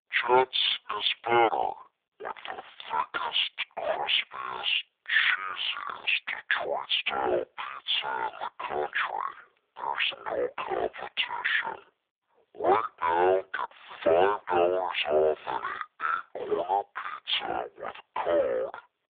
Jets is better. With the thickest, crispiest, cheesiest Detroit style pizza in the country, there's no competition. Right now, get $5 off any 8 corner pizza with